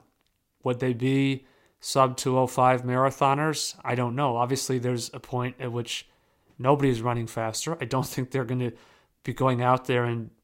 Would they be sub two hundred and five marathoners? I don't know. Obviously, there's a point at which nobody is running faster. I don't think they're going to be going out there and